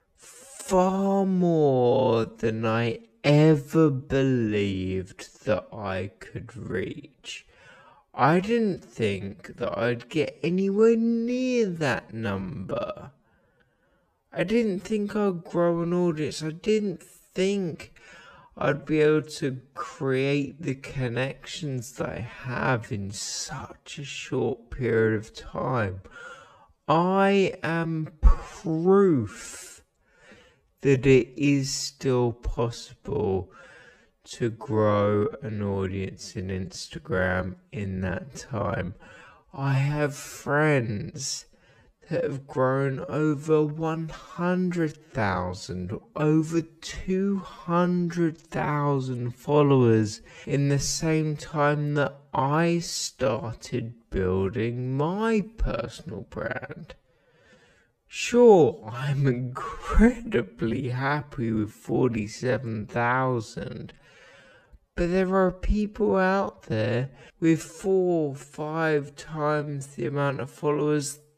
far more than I ever believed that I could reach. I didn't think that I'd get anywhere near that number. I didn't think I'd grow an audience. I didn't think I'd be able to create the connections that I have in such a short period of time. I am proof. That it is still possible to grow an audience in Instagram in that time. I have friends that have grown over 100,000, over 200,000 followers in the same time that I started building my personal brand. Sure, I'm incredibly happy with 47,000, but there are people out there with four or five times the amount of followers